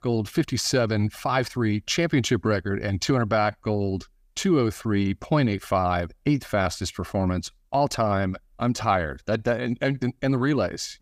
gold 57.53 championship record and 200 back gold 203.85 eighth fastest performance all time I'm tired that, that and, and and the relays